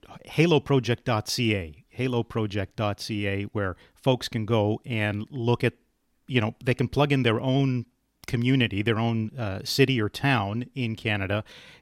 haloproject.ca halo project.ca where folks can go and look at you know they can plug in their own community their own uh, city or town in canada